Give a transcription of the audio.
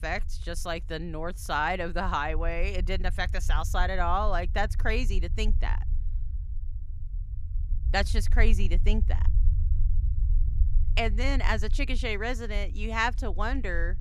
just like the north side of the highway? It didn't affect the south side at all. Like, that's crazy to think that. That's just crazy to think that. And then as a Chickasha resident, you have to wonder.